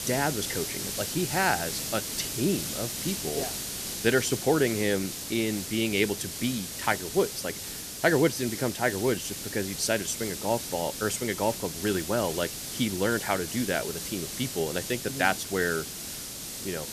dad was coaching him. Like he has a team of people yeah. that are supporting him in being able to be Tiger Woods. Like Tiger Woods didn't become Tiger Woods just because he decided to swing a golf ball or swing a golf club really well. Like he learned how to do that with a team of people. And I think that mm-hmm. that's where. You know,